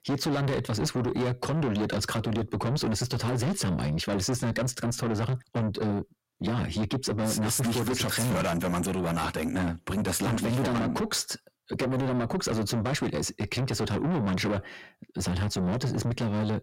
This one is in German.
hierzulande etwas ist, wo du eher kondoliert als gratuliert bekommst. Und es ist total seltsam eigentlich, weil es ist eine ganz, ganz tolle Sache. Und äh, ja, hier gibt's aber es aber nach Das wirtschaftsfördernd, diese wenn man so drüber nachdenkt, ne? Bringt das Land Und Wenn, nicht wenn voran. du da mal guckst, Okay, wenn du da mal guckst, also zum Beispiel, es klingt ja total unromantisch, aber Salhard zu Mortes ist mittlerweile